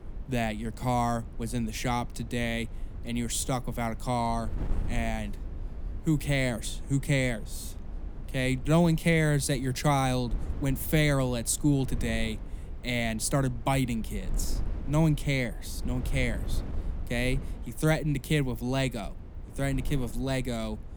that your car was in the shop today and you're stuck without a car. And who cares? Who cares? Okay. No one cares that your child went feral at school today and started biting kids. No one cares. No one cares. Okay. He threatened a kid with Lego. Threatened a kid with Lego